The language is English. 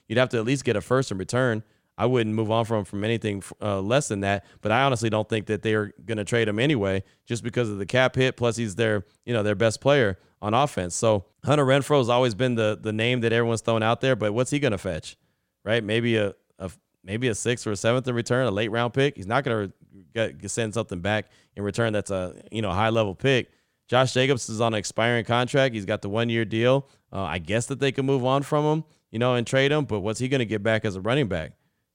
You'd have to at least get a first in return. I wouldn't move on from from anything uh, less than that. But I honestly don't think that they're going to trade him anyway, just because of the cap hit. Plus, he's their you know their best player on offense. So Hunter Renfro has always been the the name that everyone's thrown out there. But what's he going to fetch, right? Maybe a, a maybe a sixth or a seventh in return, a late round pick. He's not going to. Got to send something back in return that's a you know, high level pick. Josh Jacobs is on an expiring contract. He's got the one year deal. Uh, I guess that they can move on from him you know, and trade him, but what's he going to get back as a running back?